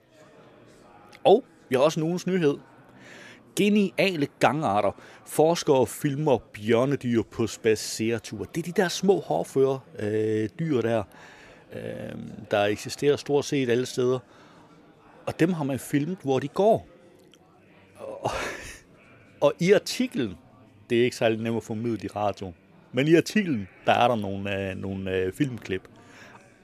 Og vi har også nogens nyhed. Geniale gangearter. Forskere filmer bjørnedyr på spacerture. Det er de der små hårfører øh, dyr, der øh, der eksisterer stort set alle steder. Og dem har man filmet, hvor de går. Og, og i artiklen. Det er ikke særlig nemt at formidle i radio, men i artiklen der er der nogle, nogle filmklip